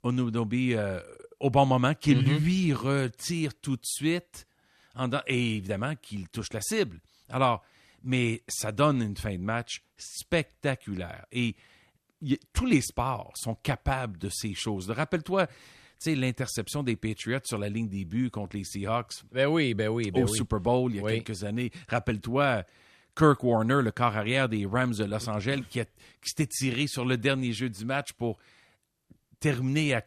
Ono euh, au bon moment, qu'il mm-hmm. lui retire tout de suite en, et évidemment qu'il touche la cible. Alors, mais ça donne une fin de match spectaculaire. Et y, tous les sports sont capables de ces choses. Alors, rappelle-toi. T'sais, l'interception des Patriots sur la ligne des buts contre les Seahawks. Ben oui, ben oui, ben au oui. Super Bowl, il y a oui. quelques années. Rappelle-toi Kirk Warner, le quart arrière des Rams de Los Angeles, qui, a, qui s'était tiré sur le dernier jeu du match pour terminer à